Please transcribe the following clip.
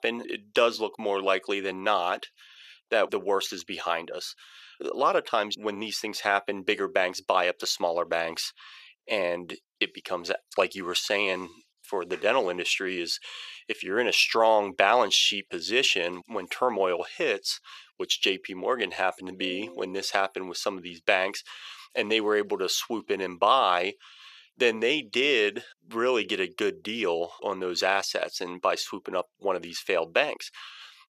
it does look more likely than not that the worst is behind us a lot of times, when these things happen, bigger banks buy up the smaller banks, and it becomes like you were saying for the dental industry is if you're in a strong balance sheet position when turmoil hits, which JP. Morgan happened to be, when this happened with some of these banks, and they were able to swoop in and buy, then they did really get a good deal on those assets and by swooping up one of these failed banks.